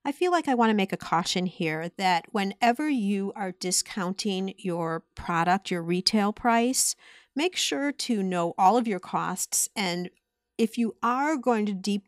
I feel like I want to make a caution here that whenever you are discounting your product, your retail price, make sure to know all of your costs. And if you are going to deep